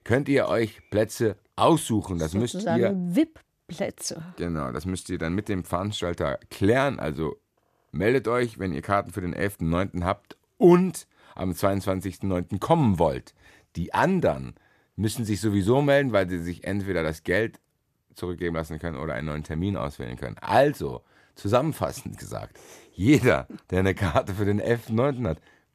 könnt ihr euch Plätze aussuchen. Das müsst ihr. VIP. Plätze. Genau, das müsst ihr dann mit dem Veranstalter klären. Also meldet euch, wenn ihr Karten für den 11.9. habt und am 22.9. kommen wollt. Die anderen müssen sich sowieso melden, weil sie sich entweder das Geld zurückgeben lassen können oder einen neuen Termin auswählen können. Also, zusammenfassend gesagt, jeder, der eine Karte für den 11.9. hat,